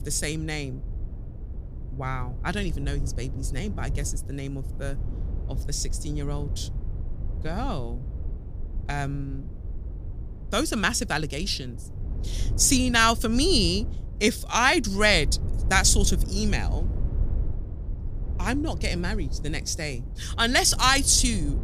the same name? Wow. I don't even know his baby's name, but I guess it's the name of the of the 16-year-old girl. Um, those are massive allegations. See now, for me, if I'd read that sort of email i'm not getting married the next day unless i too